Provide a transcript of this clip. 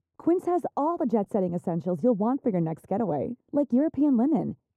Quince has all the jet setting essentials you'll want for your next getaway, like European linen,